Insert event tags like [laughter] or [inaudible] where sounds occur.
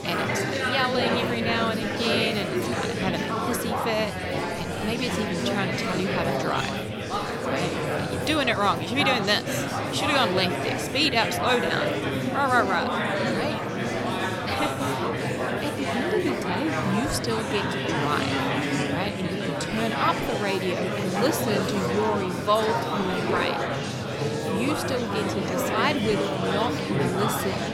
and it's like yelling every now and again and it's kind of having a hissy fit and maybe it's even trying to tell you how to drive, right? Like you're doing it wrong. You should be doing this. Should have gone left there. Speed up, slow down. rah, rah, ra, right? [laughs] at the end of the day you still get to drive right and you can turn up the radio and listen to your evolved woman brain you still get to decide whether or not you listen